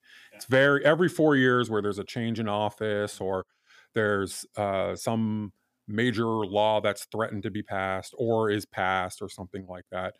It's very every four years where there's a change in office or there's uh, some major law that's threatened to be passed or is passed or something like that.